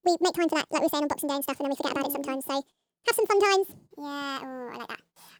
we make time for that like we were saying on Boxing Day and stuff and then we forget about mm-hmm. it sometimes. So have some fun times. Yeah, oh, I like that.